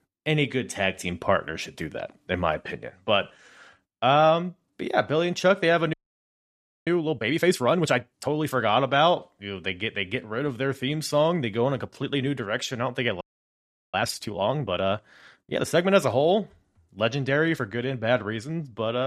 any good tag team partner should do that in my opinion but um but yeah, Billy and Chuck, they have a new little baby face run, which I totally forgot about. You know, they get, they get rid of their theme song. They go in a completely new direction. I don't think it lasts too long, but, uh, yeah, the segment as a whole legendary for good and bad reasons, but,